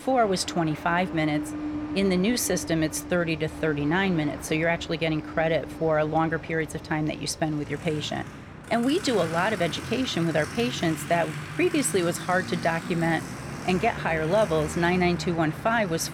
was 25 minutes. In the new system, it's thirty to thirty-nine minutes, so you're actually getting credit for a longer periods of time that you spend with your patient. And we do a lot of education with our patients that previously was hard to document and get higher levels. Nine nine two one five was